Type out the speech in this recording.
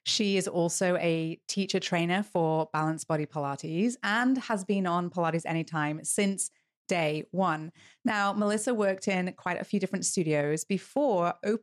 she is also a teacher trainer for balanced body pilates and has been on pilates anytime since day 1 now melissa worked in quite a few different studios before